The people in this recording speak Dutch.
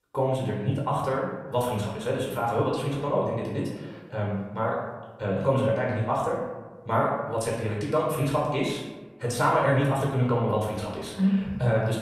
komen ze er niet achter wat vriendschap is. Hè? Dus ze vragen, oh, wat is vriendschap dan? Oh, ik denk dit en dit. Um, maar uh, dan komen ze er uiteindelijk niet achter. Maar wat zegt dialectiek dan? Vriendschap is... Het samen er niet achter kunnen komen wat vriendschap is. Mm-hmm. Uh, dus